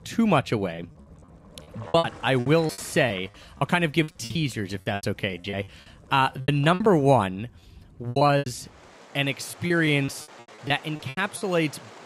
too much away, but I will say I'll kind of give teasers if that's okay, Jay. Uh, the number one was an experience that encapsulates.